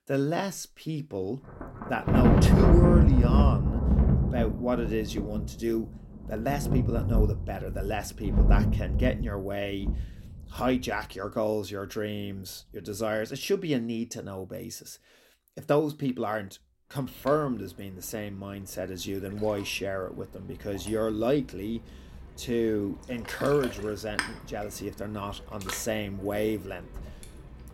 The less people that know too early on about what it is you want to do the less people that know the better the less people that can get in your way hijack your goals your dreams your desires it should be a need to know basis if those people aren't confirmed as being the same mindset as you then why share it with them because you're likely to encourage resentment and jealousy if they're not on the same wavelength